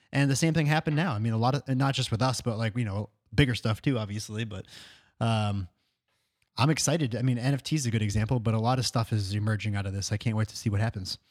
and the same thing happened now i mean a lot of and not just with us but like you know bigger stuff too obviously but um i'm excited i mean nft is a good example but a lot of stuff is emerging out of this i can't wait to see what happens